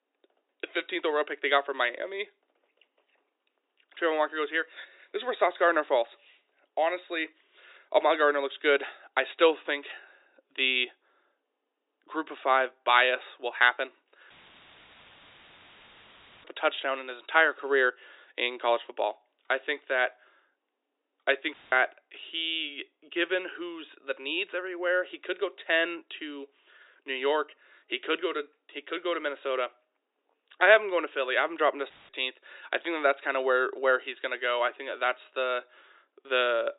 The fifteenth overall pick they got from Miami. Trayvon Walker goes here. This is where Sascarnar falls. Honestly. Oh, my it looks good I still think the group of five bias will happen up a touchdown in his entire career in college football I think that I think that he given who's the needs everywhere he could go 10 to New York he could go to he could go to Minnesota I haven't gone to Philly I haven't dropped to 16th I think that's kind of where where he's gonna go I think that's the the